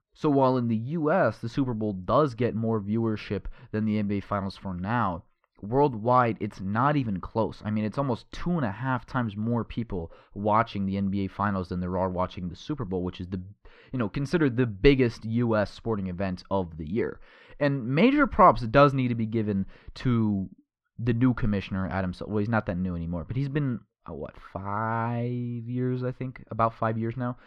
so while in the U.S. the Super Bowl does get more viewership than the NBA Finals for now, worldwide it's not even close. I mean, it's almost two and a half times more people watching the NBA Finals than there are watching the Super Bowl, which is the, you know, considered the biggest U.S. sporting event of the year. And major props does need to be given to the new commissioner Adam. S- well, he's not that new anymore, but he's been what 5 years I think about 5 years now